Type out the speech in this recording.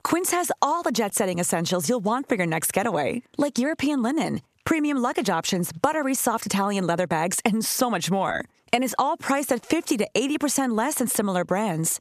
Quince has all the jet setting essentials you'll want for your next getaway, like European linen, premium luggage options, buttery soft Italian leather bags, and so much more. And is all priced at 50 to 80% less than similar brands.